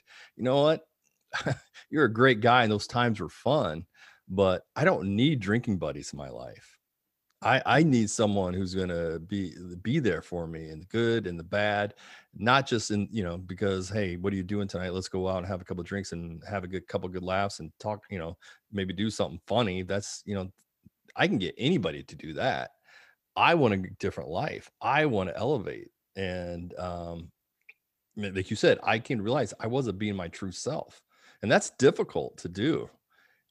you know what? You're a great guy and those times were fun. But I don't need drinking buddies in my life. I, I need someone who's gonna be be there for me in the good and the bad, not just in you know because hey what are you doing tonight? Let's go out and have a couple of drinks and have a good couple of good laughs and talk you know maybe do something funny. That's you know I can get anybody to do that. I want a different life. I want to elevate and um, like you said, I can realize I wasn't being my true self, and that's difficult to do.